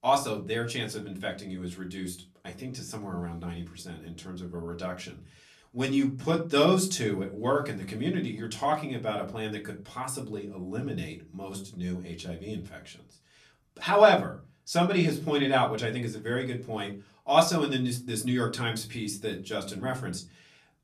also their chance of infecting you is reduced, I think, to somewhere around 90% in terms of a reduction. When you put those two at work in the community, you're talking about a plan that could possibly eliminate most new HIV infections. However, Somebody has pointed out, which I think is a very good point. Also, in the news, this New York Times piece that Justin referenced,